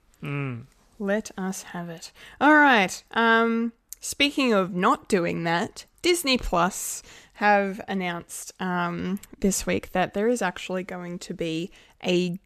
Mm. Let us have it. All right. Um, speaking of not doing that, Disney Plus have announced um, this week that there is actually going to be a